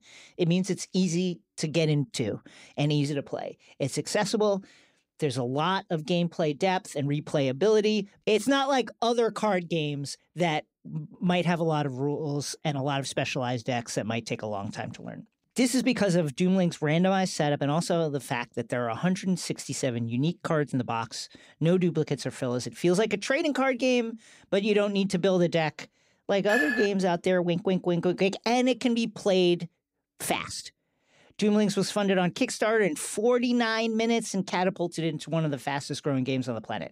It means it's easy to get into and easy to play. It's accessible, there's a lot of gameplay depth and replayability. It's not like other card games that might have a lot of rules and a lot of specialized decks that might take a long time to learn. This is because of Doomlings' randomized setup and also the fact that there are 167 unique cards in the box. No duplicates or fillers. It feels like a trading card game, but you don't need to build a deck like other games out there. Wink, wink, wink, wink, wink. And it can be played fast. Doomlings was funded on Kickstarter in 49 minutes and catapulted into one of the fastest-growing games on the